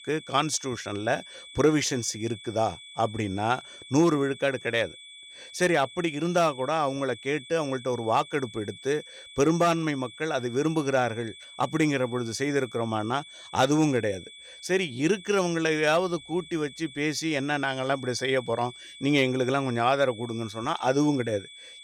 கான்ஸ்டியூஷனில் provisions இருக்குதா அப்படின்னா நூறு விழுக்காடு கிடையாது சரி அப்படி இருந்தால் கூட அவங்கள கேட்டு அவங்கள்ட்ட ஒரு வாக்கெடுப்பு எடுத்து பெரும்பான்மை மக்கள் அதை விரும்புகிறார்கள் அப்படிங்கிற பொழுது செய்திருக்கிறோமான்னா அதுவும் கிடையாது சரி இருக்கிறவங்களையாவது கூட்டி வச்சு பேசி என்ன நாங்கள்லாம் இப்படி செய்ய போகிறோம் நீங்கள் எங்களுக்கெல்லாம் கொஞ்சம் ஆதரவு கொடுங்கன்னு சொன்னால் அதுவும் கிடையாது